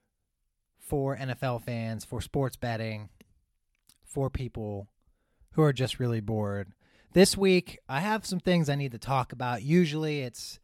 for NFL fans, for sports betting, for people who are just really bored. This week I have some things I need to talk about. Usually it's